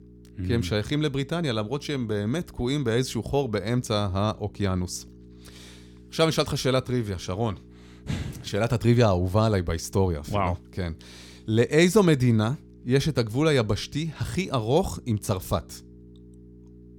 כי הם שייכים לבריטניה, למרות שהם באמת תקועים באיזשהו חור באמצע האוקיינוס. עכשיו אני אשאל אותך שאלת טריוויה, שרון. שאלת הטריוויה האהובה עליי בהיסטוריה. וואו. כן. לאיזו מדינה יש את הגבול היבשתי הכי ארוך עם צרפת?